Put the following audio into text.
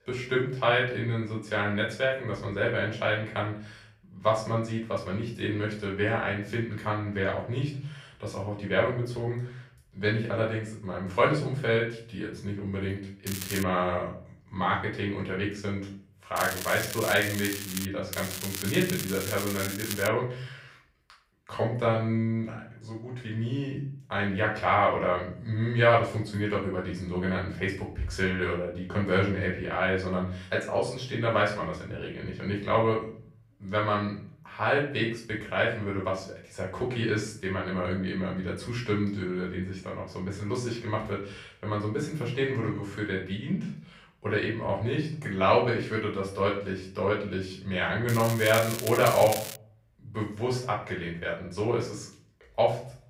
in den sozialen Netzwerken, dass man selber entscheiden kann, was man sieht, was man nicht sehen möchte, wer einen finden kann, wer auch nicht. Das auch auf die Werbung bezogen. Wenn ich allerdings in meinem Freundesumfeld, die jetzt nicht unbedingt im Thema Marketing unterwegs sind, Frage, weißt du eigentlich, wie das Ganze funktioniert mit dieser personalisierten Werbung? Kommt dann so gut wie nie ein Ja, klar oder Ja, das funktioniert doch über diesen sogenannten Facebook Pixel oder die Conversion API, sondern als Außenstehender weiß man das in der Regel nicht. Und ich glaube, wenn man halbwegs begreifen würde, was dieser Cookie ist, dem man immer irgendwie immer wieder zustimmt oder den sich dann auch so ein bisschen lustig gemacht wird, wenn man so ein bisschen verstehen würde, wofür der dient. Oder eben auch nicht, glaube ich, würde das deutlich, deutlich mehr angenommen werden oder auch bewusst abgelehnt werden. So ist es oft